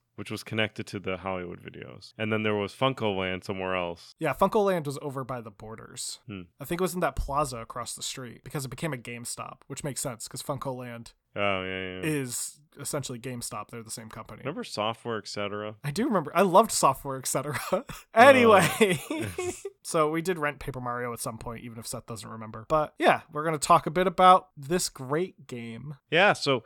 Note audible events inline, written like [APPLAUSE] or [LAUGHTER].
which was connected to the Hollywood Videos. And then there was Funko Land somewhere else. Yeah, Funko Land was over by the borders. Hmm. I think it was in that plaza across the street because it became a Game Stop, which makes sense because Funko Land. Oh, yeah, yeah, yeah. Is. Essentially, GameStop—they're the same company. Remember, software, etc. I do remember. I loved software, etc. [LAUGHS] anyway, <No. laughs> so we did rent Paper Mario at some point, even if Seth doesn't remember. But yeah, we're going to talk a bit about this great game. Yeah. So